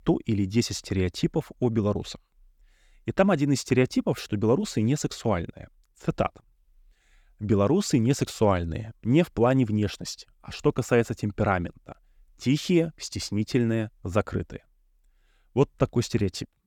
или «10 стереотипов о белорусах». И там один из стереотипов, что белорусы не сексуальные. Цитата. «Белорусы не сексуальные. Не в плане внешности. А что касается темперамента. Тихие, стеснительные, закрытые». Вот такой стереотип,